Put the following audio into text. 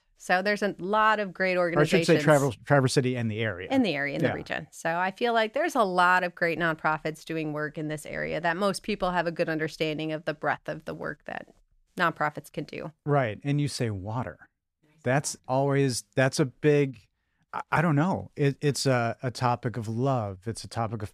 So there's a lot of great organizations. Or I should say, Traverse, Traverse City and the area, in the area and the yeah. region. So I feel like there's a lot of great nonprofits doing work in this area that most people have a good understanding of the breadth of the work that nonprofits can do. Right, and you say water, that's always that's a big. I, I don't know. It, it's a, a topic of love. It's a topic of